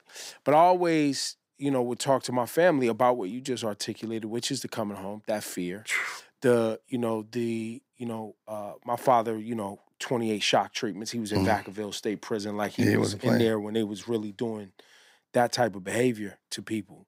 but I always you know would talk to my family about what you just articulated which is the coming home that fear the you know the you know uh my father you know Twenty-eight shock treatments. He was in mm. Vacaville State Prison, like he yeah, was, it was in there when they was really doing that type of behavior to people.